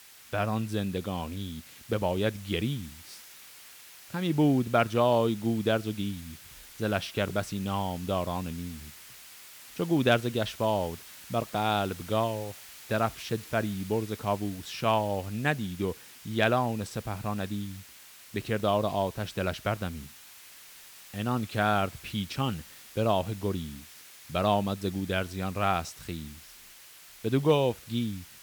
بران زندگانی به باید گریست همی بود بر جای گودرز و گیف ز لشکر بسی نام داران نیف چو گودرز گشواد بر قلب گاه درف شد فری برز کاووس شاه ندید و یلان سپه را ندید به کردار آتش دلش بردمید انان کرد پیچان به راه گریز بر آمد ز گودرزیان رست خیز بدو گفت گیف